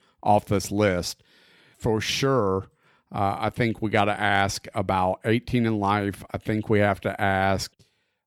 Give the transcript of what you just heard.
off this list for sure uh, I think we got to ask about eighteen in life. I think we have to ask